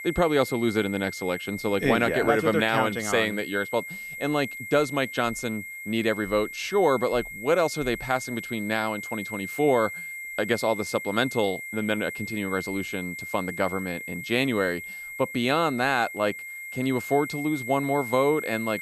they'd probably also lose it in the next election, so like why not yeah. get rid That's of him now and on. saying that you're expelled? and like does Mike Johnson need every vote? Sure, but like what else are they passing between now and twenty twenty four i guess all the supplemental and then a continuing resolution to fund the government in january but beyond that like can you afford to lose one more vote and